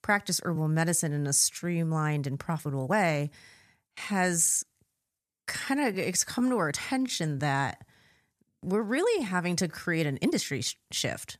practice herbal medicine in a streamlined and profitable way has kind of it's come to our attention that we're really having to create an industry shift